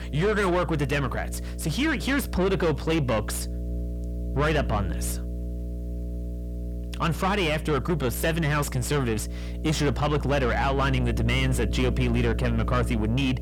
you're gonna work with the Democrats. So here, here's Politico playbooks right up on this. On Friday, after a group of seven House conservatives issued a public letter outlining the demands that GOP leader Kevin McCarthy would need